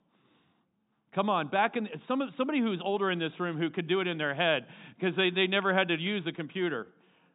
come on back in the, some, somebody who's older in this room who could do it in their head because they, they never had to use a computer